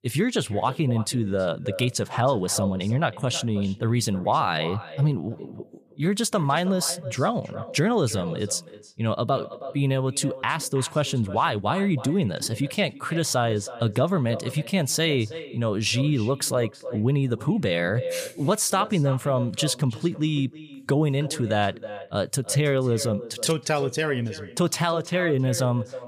if you're just walking into the, the gates of hell with someone and you're not questioning the reason why, I mean, you're just a mindless drone. Journalism, it's you know about being able to ask those questions why why are you doing this if you can't criticize a government if you can't say you know xi looks like winnie the pooh bear what's stopping them from just completely going into that uh, totalitarianism, t- totalitarianism totalitarianism